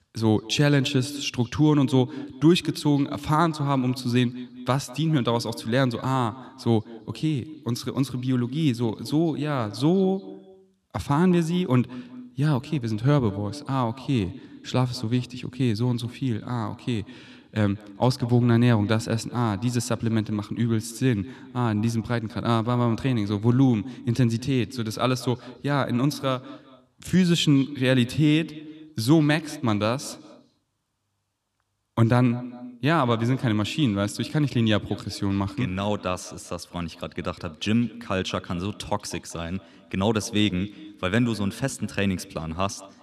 so Challenges, Strukturen und so durchgezogen erfahren zu haben, um zu sehen, was dient mir und daraus auch zu lernen, so, ah, so, okay, unsere, unsere Biologie, so, so, ja, so erfahren wir sie und ja, okay, wir sind Voice, ah, okay, Schlaf ist so wichtig, okay, so und so viel, ah, okay. Ähm, ausgewogene Ernährung, das Essen, ah, diese Supplemente machen übelst Sinn. Ah, in diesem Breitengrad, ah, im Training, so Volumen, Intensität, so das alles so, ja, in unserer physischen Realität. So maxt man das und dann, ja, aber wir sind keine Maschinen, weißt du, ich kann nicht Linearprogression machen. Genau das ist das, woran ich gerade gedacht habe. Gym-Culture kann so toxisch sein, genau deswegen, weil wenn du so einen festen Trainingsplan hast,